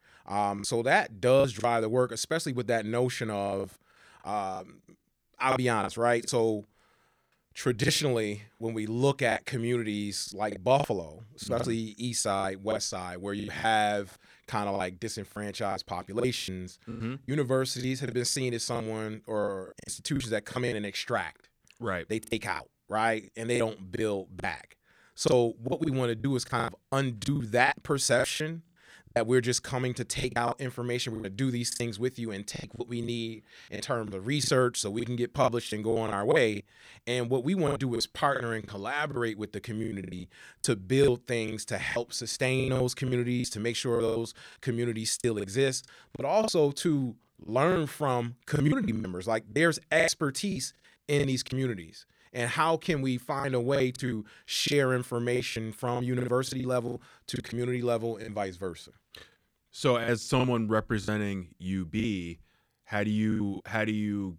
um, so that does drive the work especially with that notion of um, i'll be honest right so Traditionally, when we look at communities like Buffalo, especially mm-hmm. east side, west side, where you have kind of like disenfranchised populations, mm-hmm. universities have been seen as someone or institutions that come in and extract, right? They take out, right? And they don't build back. So, what we want to do is kind of undo that perception. That we're just coming to take out information. We're going to do these things with you and take what we need in terms of research so we can get published and go on our way. And what we want to do is partner and collaborate with the community to build things to help sustain those communities, to make sure those communities still exist, but also to learn from community members. Like there's expertise in these communities and how can we find a way to share information from university level to community level and vice versa so as someone representing UB how do you how do you